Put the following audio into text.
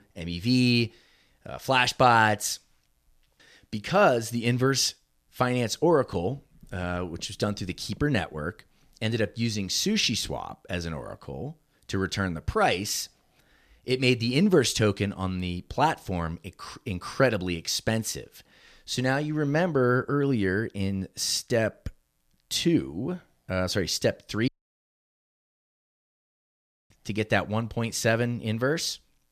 MeV, uh, flash bots, because the inverse finance oracle uh, which was done through the keeper network ended up using sushi swap as an oracle to return the price it made the inverse token on the platform inc- incredibly expensive so now you remember earlier in step two uh, sorry step three to get that 1.7 inverse